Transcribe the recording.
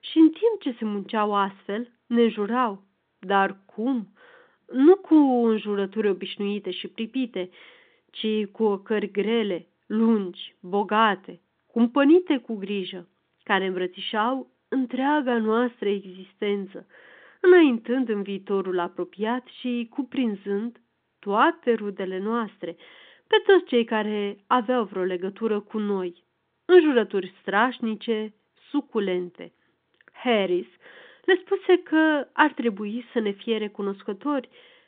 Și în timp ce se munceau astfel, ne jurau: dar cum? Nu cu înjurături obișnuite și pripite, ci cu ocări grele, lungi, bogate, cumpănite cu grijă, care îmbrățișau întreaga noastră existență, înaintând în viitorul apropiat și cuprinzând toate rudele noastre, pe toți cei care aveau vreo legătură cu noi, în jurături strașnice, suculente. Harris le spuse că ar trebui să ne fie recunoscători